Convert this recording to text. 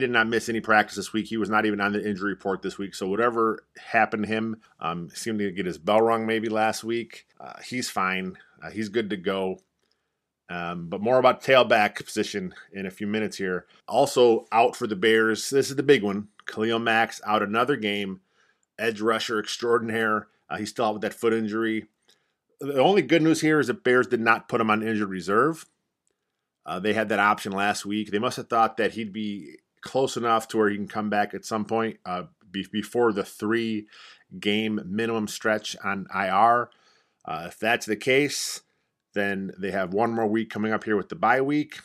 did not miss any practice this week. He was not even on the injury report this week. So whatever happened to him, um, seemed to get his bell rung maybe last week. Uh, he's fine. Uh, he's good to go. Um, but more about the tailback position in a few minutes here. Also out for the Bears. This is the big one. Khalil Max out another game. Edge rusher extraordinaire. Uh, he's still out with that foot injury. The only good news here is that Bears did not put him on injured reserve. Uh, they had that option last week. They must have thought that he'd be close enough to where he can come back at some point uh, be, before the three game minimum stretch on IR. Uh, if that's the case, then they have one more week coming up here with the bye week.